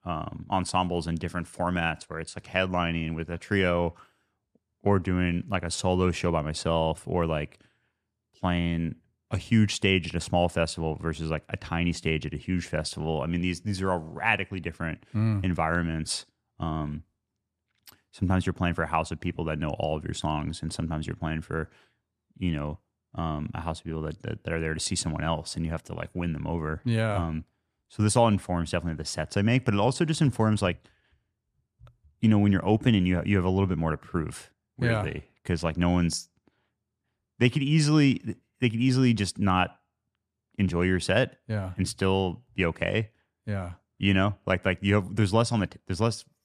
um ensembles and different formats where it's like headlining with a trio or doing like a solo show by myself or like playing a huge stage at a small festival versus like a tiny stage at a huge festival. I mean, these these are all radically different mm. environments. Um, sometimes you're playing for a house of people that know all of your songs, and sometimes you're playing for, you know, um, a house of people that, that that are there to see someone else, and you have to like win them over. Yeah. Um, so this all informs definitely the sets I make, but it also just informs like, you know, when you're open and you have, you have a little bit more to prove, really Because yeah. like no one's, they could easily they can easily just not enjoy your set yeah. and still be okay yeah you know like like you have there's less on the t- there's less